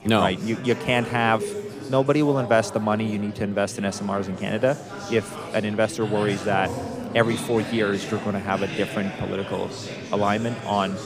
No, right? you you can't have. Nobody will invest the money you need to invest in SMRs in Canada if an investor worries that every four years you're going to have a different political alignment on